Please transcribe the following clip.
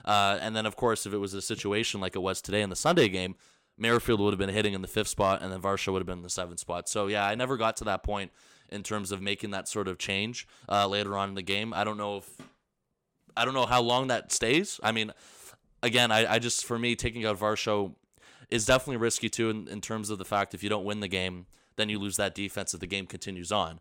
and then of course if it was a situation like it was today in the Sunday game merrifield would have been hitting in the fifth spot and then varsha would have been in the seventh spot so yeah i never got to that point in terms of making that sort of change uh, later on in the game i don't know if i don't know how long that stays i mean again i, I just for me taking out varsha is definitely risky too in, in terms of the fact if you don't win the game then you lose that defense if the game continues on